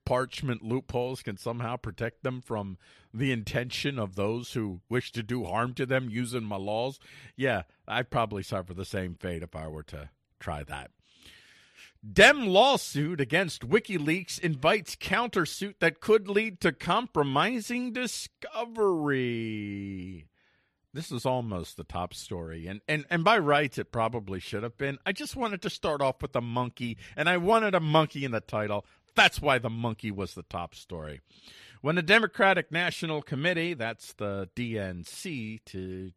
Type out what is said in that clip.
parchment loopholes can somehow protect them from the intention of those who wish to do harm to them using my laws. Yeah, I'd probably suffer the same fate if I were to try that. Dem lawsuit against WikiLeaks invites countersuit that could lead to compromising discovery. This is almost the top story and and and by rights, it probably should have been. I just wanted to start off with the monkey, and I wanted a monkey in the title That's why the monkey was the top story when the Democratic national committee that's the DNC to